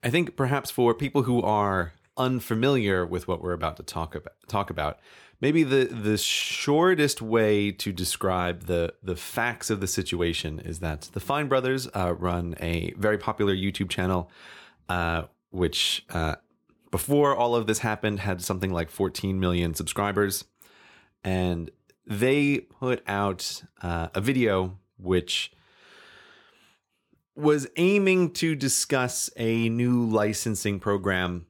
I think perhaps for people who are unfamiliar with what we're about to talk about, talk about maybe the, the shortest way to describe the, the facts of the situation is that the Fine Brothers uh, run a very popular YouTube channel, uh, which uh, before all of this happened had something like fourteen million subscribers, and they put out uh, a video. Which was aiming to discuss a new licensing program